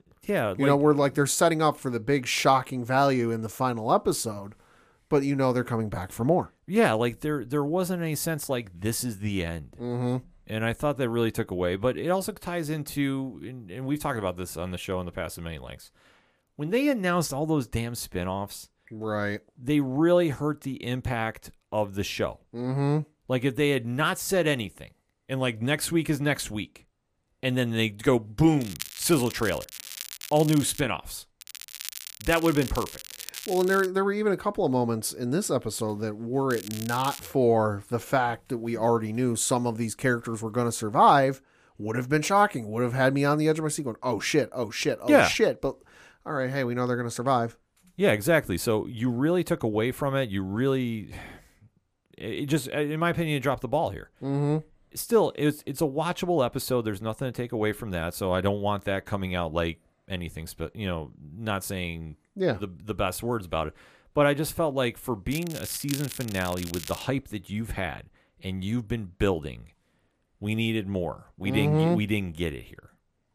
Yeah, you like, know, we're like they're setting up for the big shocking value in the final episode, but you know they're coming back for more. Yeah, like there, there wasn't any sense like this is the end. Mm-hmm. And I thought that really took away. But it also ties into, and, and we've talked about this on the show in the past a so many lengths. When they announced all those damn spinoffs, right? They really hurt the impact of the show. Mm-hmm. Like if they had not said anything, and like next week is next week. And then they go, boom, sizzle trailer. All new spin-offs. That would have been perfect. Well, and there, there were even a couple of moments in this episode that were it not for the fact that we already knew some of these characters were going to survive, would have been shocking, would have had me on the edge of my seat going, oh, shit, oh, shit, oh, yeah. shit. But all right, hey, we know they're going to survive. Yeah, exactly. So you really took away from it. You really it just, in my opinion, you dropped the ball here. Mm-hmm still it's it's a watchable episode there's nothing to take away from that so i don't want that coming out like anything you know not saying yeah the, the best words about it but i just felt like for being a season finale with the hype that you've had and you've been building we needed more we mm-hmm. didn't we didn't get it here